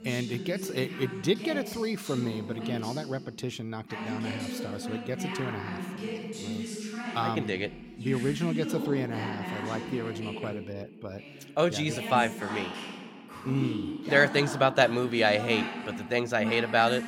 and it gets it it did get a three from me, but again, all that repetition knocked it down a half star so it gets a two and a half from me. Mm. I can um, dig it. The original gets a three and a half. I like the original quite a bit, but oh, yeah, geez. a five for me. Mm, yeah. There are things about that movie I hate, but the things I hate about it